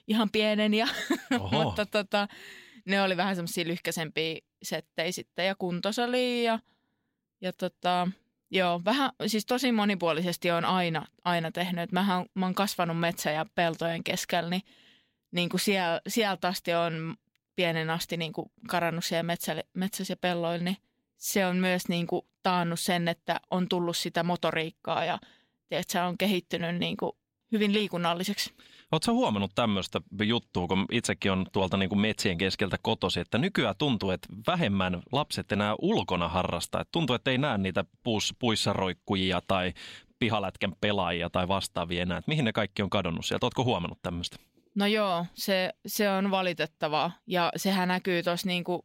ihan pienen. Ja, mutta, tota, ne oli vähän semmoisia lyhkäisempiä settejä ja kuntosali ja, ja tota, joo, vähän, siis tosi monipuolisesti on aina, aina, tehnyt, Et mähän mä oon kasvanut metsä ja peltojen keskellä, niin, niin kuin sieltä asti on pienen asti niin karannut siellä metsä, metsässä ja pelloilla, niin se on myös niin kuin taannut sen, että on tullut sitä motoriikkaa ja että se on kehittynyt niin kuin hyvin liikunnalliseksi. Oletko huomannut tämmöistä juttua, kun itsekin on tuolta niinku metsien keskeltä kotosi, että nykyään tuntuu, että vähemmän lapset enää ulkona harrastaa. Et tuntuu, että ei näe niitä puus tai pihalätken pelaajia tai vastaavia enää. Et mihin ne kaikki on kadonnut sieltä? Oletko huomannut tämmöistä? No joo, se, se, on valitettavaa. Ja sehän näkyy tuossa niinku